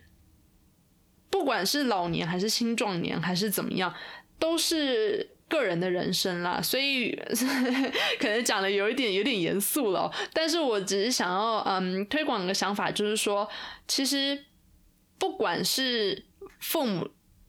不管是老年还是青壮年，还是怎么样，都是个人的人生啦。所以呵呵可能讲的有一点有点严肃了、哦，但是我只是想要嗯推广的想法，就是说，其实不管是父母